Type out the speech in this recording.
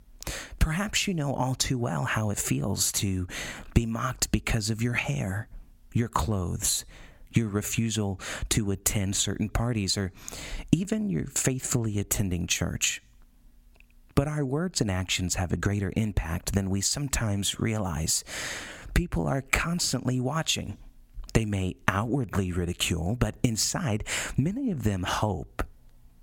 Perhaps you know all too well how it feels to be mocked because of your hair, your clothes, your refusal to attend certain parties, or even your faithfully attending church. But our words and actions have a greater impact than we sometimes realize. People are constantly watching. They may outwardly ridicule, but inside, many of them hope